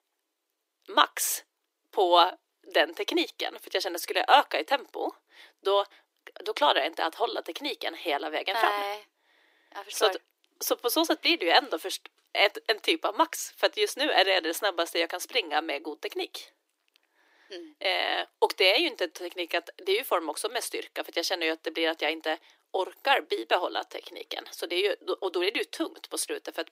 max på den tekniken för att jag känner, att skulle jag öka i tempo då, då klarar jag inte att hålla tekniken hela vägen Nej. fram. Jag förstår. Så, att, så på så sätt blir det ju ändå först... Ett, en typ av max, för att just nu är det mm. det snabbaste jag kan springa med god teknik. Mm. Eh, och det är ju inte teknik att, det är ju form också med styrka, för att jag känner ju att det blir att jag inte orkar bibehålla tekniken, så det är ju, och då är det ju tungt på slutet, för att